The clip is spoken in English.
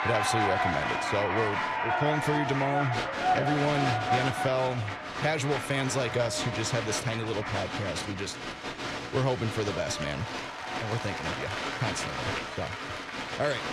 I'd absolutely recommend it. So're we're, we're pulling for you Demar, everyone, the NFL, casual fans like us who just have this tiny little podcast we just we're hoping for the best man and we're thinking of you constantly so all right